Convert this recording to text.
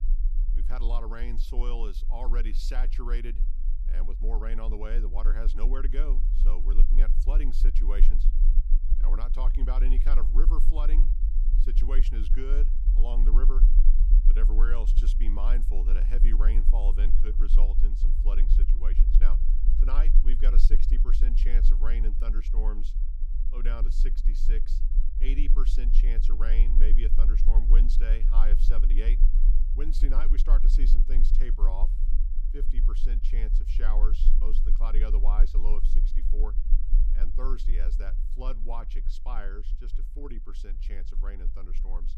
We've had a lot of rain. Soil is already saturated. And with more rain on the way, the water has nowhere to go. So we're looking at flooding situations. Now, we're not talking about any kind of river flooding. Situation is good along the river. But everywhere else, just be mindful that a heavy rainfall event could result in some flooding situations. Now, tonight we've got a 60% chance of rain and thunderstorms, low down to 66, 80% chance of rain, maybe a thunderstorm Wednesday, high of 78. Wednesday night, we start to see some things taper off, 50% chance of showers, mostly cloudy otherwise, a low of 64. And Thursday, as that flood watch expires, just a 40% chance of rain and thunderstorms.